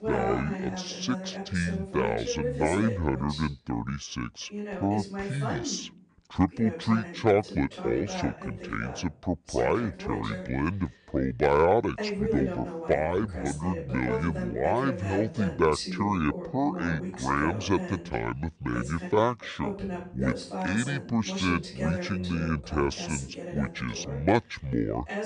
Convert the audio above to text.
value of 16,936 per piece. Triple Treat chocolate also contains a proprietary blend of probiotics with over 500 million live healthy bacteria per 8 grams at the time of manufacture. With 80% reaching the intestines, which is much more